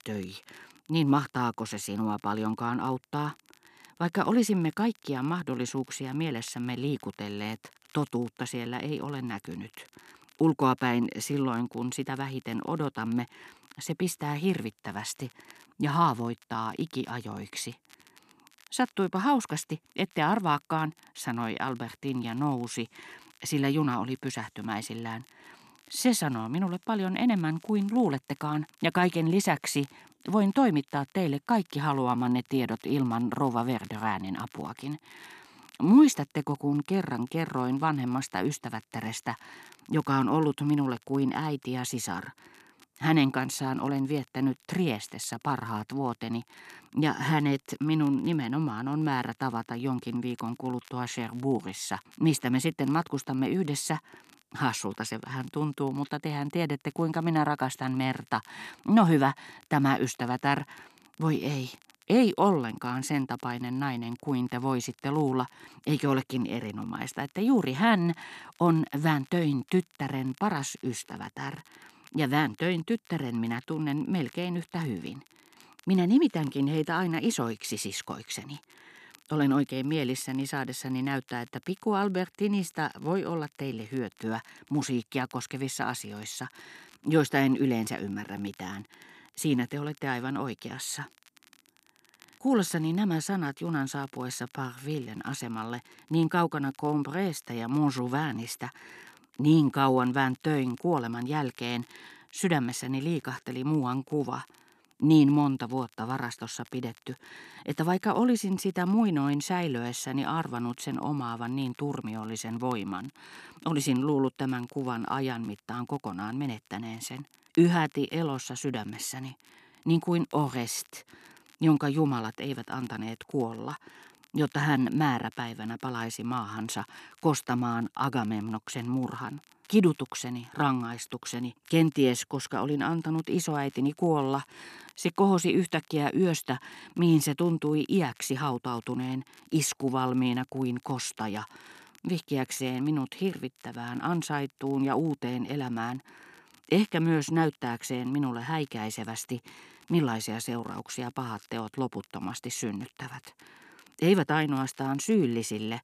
niin mahtaako se sinua paljonkaan auttaa? Vaikka olisimme kaikkia mahdollisuuksia mielessämme liikutelleet, totuutta siellä ei ole näkynyt. Ulkoapäin silloin, kun sitä vähiten odotamme, se pistää hirvittävästi ja haavoittaa ikiajoiksi. Sattuipa hauskasti, ette arvaakaan, sanoi Albertin ja nousi, sillä juna oli pysähtymäisillään. Se sanoo minulle paljon enemmän kuin luulettekaan, ja kaiken lisäksi voin toimittaa teille kaikki haluamanne tiedot ilman Rova Verderäänin apuakin. Muistatteko, kun kerran kerroin vanhemmasta ystävättärestä, joka on ollut minulle kuin äiti ja sisar? Hänen kanssaan olen viettänyt Triestessä parhaat vuoteni, ja hänet minun nimenomaan on määrä tavata jonkin viikon kuluttua Cherbourgissa, mistä me sitten matkustamme yhdessä Hassulta se vähän tuntuu, mutta tehän tiedätte, kuinka minä rakastan Merta. No hyvä, tämä ystävätär. Voi ei, ei ollenkaan sen tapainen nainen kuin te voisitte luulla, eikä olekin erinomaista, että juuri hän on Vän töin tyttären paras ystävätär. Ja vääntöin tyttären minä tunnen melkein yhtä hyvin. Minä nimitänkin heitä aina isoiksi siskoikseni. Olen oikein mielissäni saadessani näyttää, että Piku Albertinista voi olla teille hyötyä musiikkia koskevissa asioissa, joista en yleensä ymmärrä mitään. Siinä te olette aivan oikeassa. ni nämä sanat junan saapuessa Parvillen asemalle, niin kaukana Combreesta ja väänistä, niin kauan vääntöin kuoleman jälkeen, sydämessäni liikahteli muuan kuva niin monta vuotta varastossa pidetty, että vaikka olisin sitä muinoin säilöessäni arvanut sen omaavan niin turmiollisen voiman, olisin luullut tämän kuvan ajan mittaan kokonaan menettäneen sen. Yhäti elossa sydämessäni, niin kuin Orest, jonka jumalat eivät antaneet kuolla, jotta hän määräpäivänä palaisi maahansa kostamaan Agamemnoksen murhan kidutukseni, rangaistukseni, kenties koska olin antanut isoäitini kuolla, se kohosi yhtäkkiä yöstä, mihin se tuntui iäksi hautautuneen, iskuvalmiina kuin kostaja, vihkiäkseen minut hirvittävään ansaittuun ja uuteen elämään, ehkä myös näyttääkseen minulle häikäisevästi, millaisia seurauksia pahat teot loputtomasti synnyttävät. Eivät ainoastaan syyllisille,